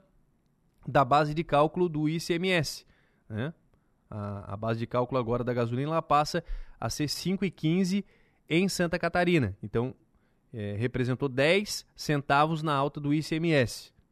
da base de cálculo do ICMS. Né? A, a base de cálculo agora da gasolina passa a ser R$ 5,15 em Santa Catarina. Então, é, representou R$ centavos na alta do ICMS.